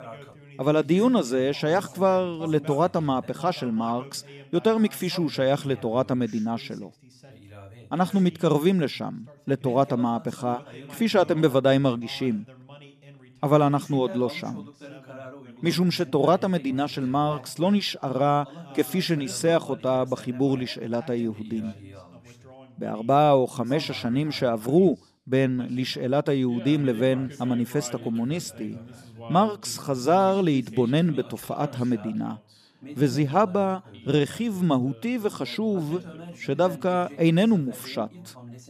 אבל הדיון הזה שייך כבר לתורת המהפכה של מרקס יותר מכפי שהוא שייך לתורת המדינה שלו. אנחנו מתקרבים לשם, לתורת המהפכה, כפי שאתם בוודאי מרגישים. אבל אנחנו עוד לא שם. משום שתורת המדינה של מרקס לא נשארה כפי שניסח אותה בחיבור לשאלת היהודים. בארבע או חמש השנים שעברו בין לשאלת היהודים לבין המניפסט הקומוניסטי, מרקס חזר להתבונן בתופעת המדינה, וזיהה בה רכיב מהותי וחשוב, שדווקא איננו מופשט,